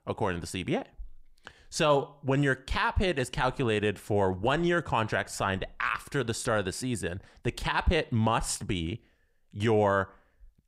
according to the CBA. So when your cap hit is calculated for one year contract signed after the start of the season, the cap hit must be your